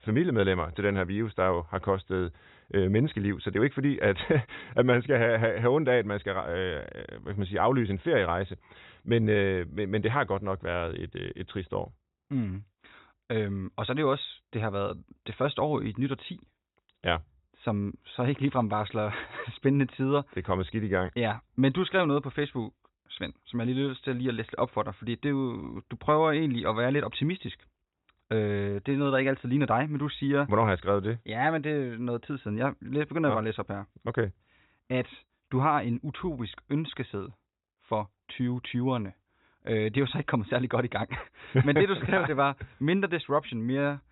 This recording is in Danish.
familiemedlemmer til den her virus, der jo har kostet øh, menneskeliv. Så det er jo ikke fordi, at, at man skal have, have, have ondt af, at man skal, øh, hvad skal man sige, aflyse en ferierejse. Men, øh, men det har godt nok været et, øh, et trist år. Mm. Øhm, og så er det jo også, det har været det første år i et nyt årti, ja. som så ikke ligefrem varsler spændende tider. Det kommer skidt i gang. Ja, men du skrev noget på Facebook, Svend, som jeg lige lyder til at, at læse lidt op for dig, fordi det er jo, du prøver egentlig at være lidt optimistisk. Øh, det er noget, der ikke altid ligner dig, men du siger... Hvornår har jeg skrevet det? Ja, men det er noget tid siden. Jeg begynder ja. at bare at læse op her. Okay. At du har en utopisk ønskesed for 2020'erne det er jo så ikke kommet særlig godt i gang. Men det, du skrev, det var mindre disruption, mere